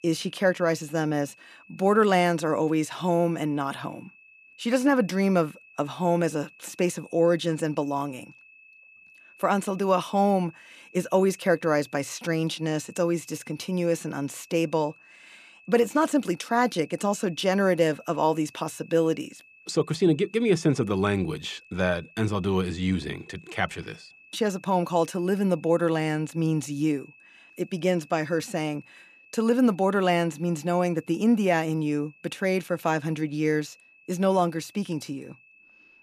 is she characterizes them as borderlands are always home and not home. She doesn't have a dream of, of home as a space of origins and belonging. For Ansaldúa, home is always characterized by strangeness, it's always discontinuous and unstable. But it's not simply tragic, it's also generative of all these possibilities. So, Christina, give, give me a sense of the language that Enzaldua is using to capture this. She has a poem called To Live in the Borderlands Means You. It begins by her saying To live in the borderlands means knowing that the India in you, betrayed for 500 years, is no longer speaking to you.